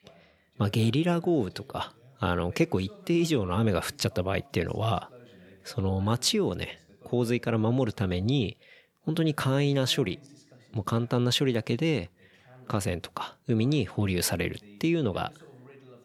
ま、ゲリラ豪雨とか、あの、結構一定以上の雨が降っちゃった場合っていうのは、その街をね、洪水から守るために、本当に簡易な処理、もう簡単な処理だけで、河川とか海に放流されるっていうのが、